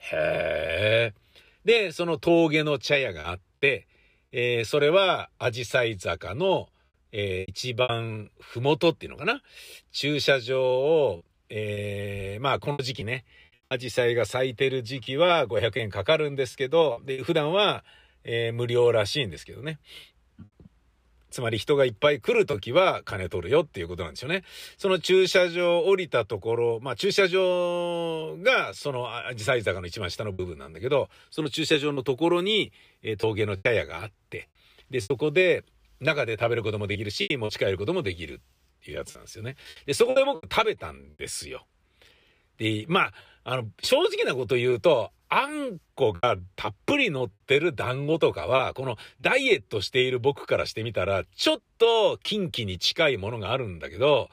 へー。で、その峠の茶屋があって、えー、それは、アジサイ坂の、えー、一番、ふもとっていうのかな駐車場を、えー、まあこの時期ね紫陽花が咲いてる時期は500円かかるんですけどで普段は、えー、無料らしいんですけどねつまり人がいっぱい来る時は金取るよっていうことなんですよねその駐車場降りたところまあ駐車場がその紫陽花坂の一番下の部分なんだけどその駐車場のところに、えー、陶芸の茶屋があってでそこで中で食べることもできるし持ち帰ることもできるっていうやつなんですよねでそこでで僕食べたんですよでまあ,あの正直なこと言うとあんこがたっぷり乗ってる団子とかはこのダイエットしている僕からしてみたらちょっと近畿に近いものがあるんだけど